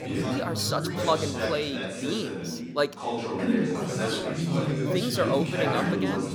we are such plug and play beings. Like th- things are opening up again,